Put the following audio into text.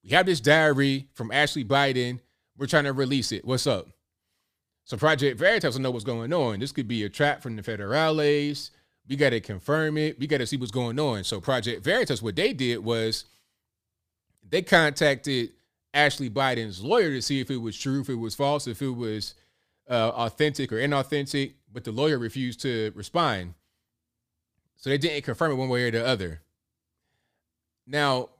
we have this diary from ashley biden we're trying to release it. What's up? So, Project Veritas will know what's going on. This could be a trap from the federales. We got to confirm it. We got to see what's going on. So, Project Veritas, what they did was they contacted Ashley Biden's lawyer to see if it was true, if it was false, if it was uh, authentic or inauthentic. But the lawyer refused to respond. So, they didn't confirm it one way or the other. Now,